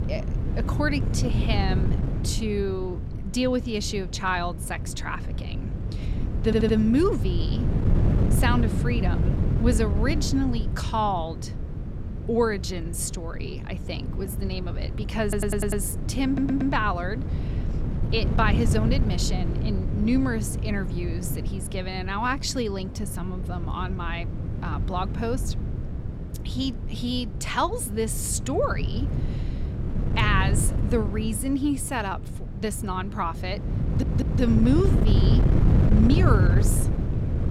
it, According to him, to deal with the issue of child sex trafficking, the movie "Sound of Freedom" was originally called "Origin Story." I think was the name of it because Tim Ballard, it, by his own admission, in numerous interviews that he's given, and I'll actually link to some of them on my uh, blog post, he he tells this story. As the reason he set up for this nonprofit, the movie mirrors